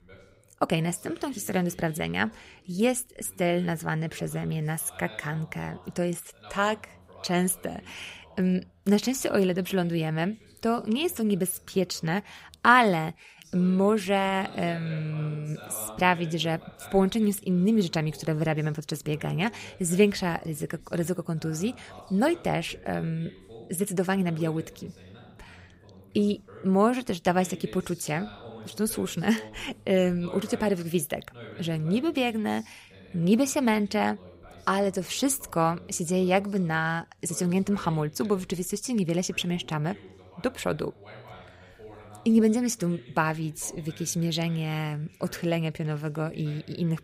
Ok, następną historią do sprawdzenia jest styl nazwany przeze mnie na skakankę. I to jest tak częste. Na szczęście, o ile dobrze lądujemy, to nie jest to niebezpieczne, ale może um, sprawić, że w połączeniu z innymi rzeczami, które wyrabiamy podczas biegania, zwiększa ryzyko, ryzyko kontuzji, no i też um, zdecydowanie nabija łydki. I może też dawać takie poczucie, Zresztą słuszne um, uczucie pary gwizdek, że niby biegnę, niby się męczę, ale to wszystko się dzieje jakby na zaciągniętym hamulcu, bo w rzeczywistości niewiele się przemieszczamy do przodu. I nie będziemy się tu bawić w jakieś mierzenie odchylenia pionowego i, i